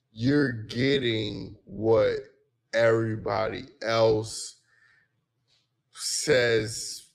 you're getting what everybody else says